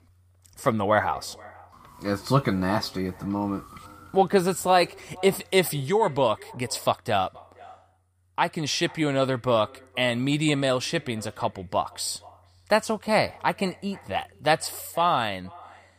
from the warehouse. It's looking nasty at the moment well because it's like if, if your book gets fucked up i can ship you another book and media mail shipping's a couple bucks that's okay i can eat that that's fine